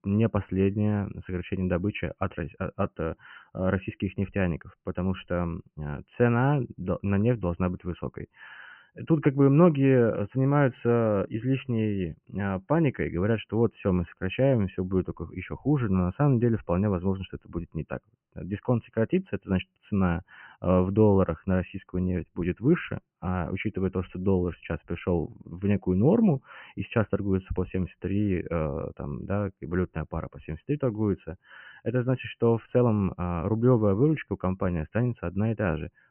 не последнее сокращение добычи от, от российских нефтяников, потому что цена на нефть должна быть высокой. Тут как бы многие занимаются излишней паникой, говорят, что вот все, мы сокращаем, все будет только еще хуже, но на самом деле вполне возможно, что это будет не так. Дисконт сократится, это значит, что цена в долларах на российскую нефть будет выше, а учитывая то, что доллар сейчас пришел в некую норму, и сейчас торгуется по 73, там, да, валютная пара по 73 торгуется, это значит, что в целом рублевая выручка у компании останется одна и та же,